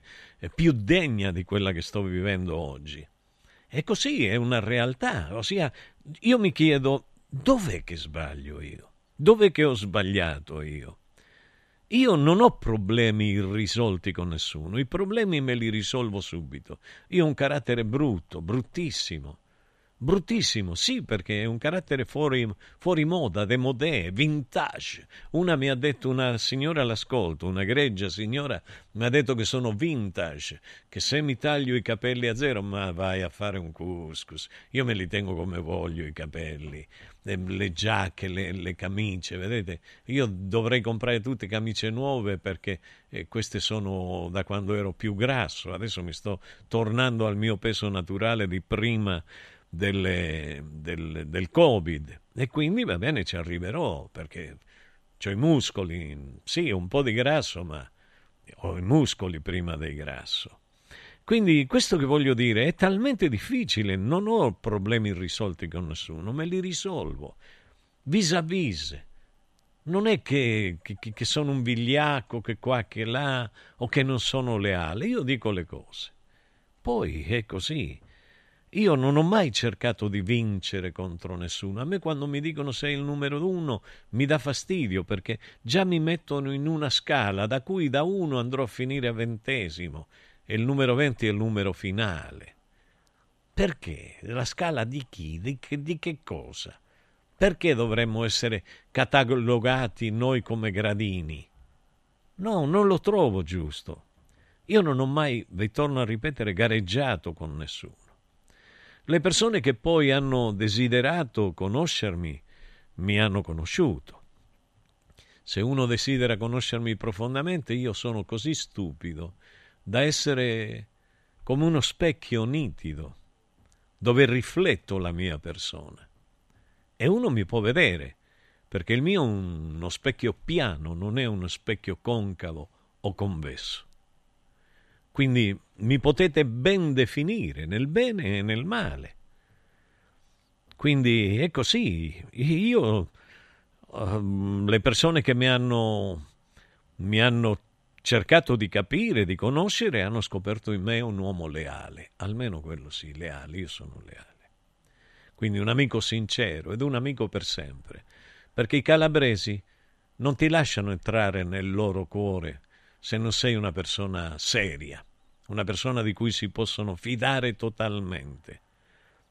più degna di quella che sto vivendo oggi. E così è una realtà, ossia io mi chiedo dove che sbaglio io? dove che ho sbagliato io? Io non ho problemi irrisolti con nessuno, i problemi me li risolvo subito. Io ho un carattere brutto, bruttissimo. Bruttissimo, sì, perché è un carattere fuori, fuori moda, de modè, vintage. Una mi ha detto una signora, l'ascolto, una greggia signora, mi ha detto che sono vintage, che se mi taglio i capelli a zero, ma vai a fare un couscous. Io me li tengo come voglio i capelli, le giacche, le, le camicie, vedete? Io dovrei comprare tutte camicie nuove perché eh, queste sono da quando ero più grasso, adesso mi sto tornando al mio peso naturale di prima. Delle, delle, del covid e quindi va bene ci arriverò perché ho i muscoli sì un po' di grasso ma ho i muscoli prima del grasso quindi questo che voglio dire è talmente difficile non ho problemi risolti con nessuno me li risolvo vis a vis non è che, che, che sono un vigliacco che qua che là o che non sono leale io dico le cose poi è così io non ho mai cercato di vincere contro nessuno. A me quando mi dicono sei il numero uno mi dà fastidio perché già mi mettono in una scala da cui da uno andrò a finire a ventesimo e il numero venti è il numero finale. Perché? La scala di chi? Di che, di che cosa? Perché dovremmo essere catalogati noi come gradini? No, non lo trovo giusto. Io non ho mai, vi torno a ripetere, gareggiato con nessuno. Le persone che poi hanno desiderato conoscermi, mi hanno conosciuto. Se uno desidera conoscermi profondamente, io sono così stupido da essere come uno specchio nitido, dove rifletto la mia persona. E uno mi può vedere, perché il mio è uno specchio piano, non è uno specchio concavo o convesso quindi mi potete ben definire nel bene e nel male quindi ecco sì io um, le persone che mi hanno, mi hanno cercato di capire, di conoscere hanno scoperto in me un uomo leale almeno quello sì, leale, io sono leale quindi un amico sincero ed un amico per sempre perché i calabresi non ti lasciano entrare nel loro cuore se non sei una persona seria una persona di cui si possono fidare totalmente.